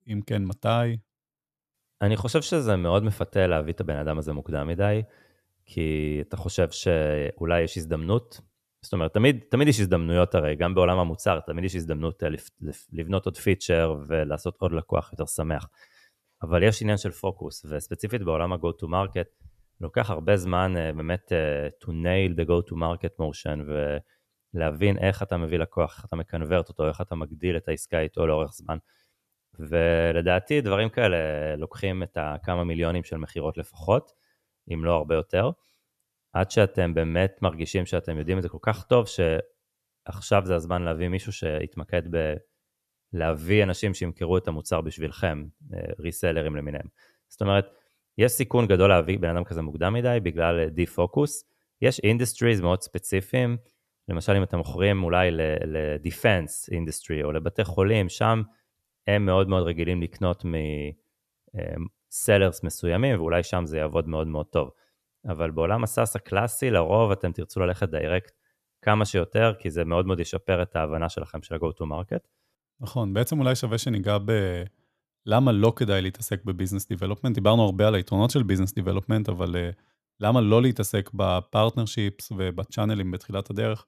אם כן מתי? אני חושב שזה מאוד מפתה להביא את הבן אדם הזה מוקדם מדי, כי אתה חושב שאולי יש הזדמנות, זאת אומרת, תמיד, תמיד יש הזדמנויות הרי, גם בעולם המוצר תמיד יש הזדמנות eh, לפ, לפ, לפ, לבנות עוד פיצ'ר ולעשות עוד לקוח יותר שמח. אבל יש עניין של פרוקוס, וספציפית בעולם ה-go to market, לוקח הרבה זמן eh, באמת to nail the go to market motion, ו... להבין איך אתה מביא לקוח, איך אתה מקנברט אותו, איך אתה מגדיל את העסקה איתו לאורך זמן. ולדעתי דברים כאלה לוקחים את הכמה מיליונים של מכירות לפחות, אם לא הרבה יותר, עד שאתם באמת מרגישים שאתם יודעים את זה כל כך טוב, שעכשיו זה הזמן להביא מישהו שיתמקד ב... להביא אנשים שימכרו את המוצר בשבילכם, ריסלרים למיניהם. זאת אומרת, יש סיכון גדול להביא בן אדם כזה מוקדם מדי בגלל די פוקוס, יש אינדסטריז מאוד ספציפיים, למשל, אם אתם מוכרים אולי לדיפנס אינדסטרי או לבתי חולים, שם הם מאוד מאוד רגילים לקנות מסלרס מסוימים, ואולי שם זה יעבוד מאוד מאוד טוב. אבל בעולם ה הקלאסי, לרוב אתם תרצו ללכת דיירקט כמה שיותר, כי זה מאוד מאוד ישפר את ההבנה שלכם של ה-go to market. נכון, בעצם אולי שווה שניגע בלמה לא כדאי להתעסק בביזנס דיבלופמנט. דיברנו הרבה על היתרונות של ביזנס דיבלופמנט, אבל למה לא להתעסק בפרטנרשיפס ובצ'אנלים בתחילת הדרך?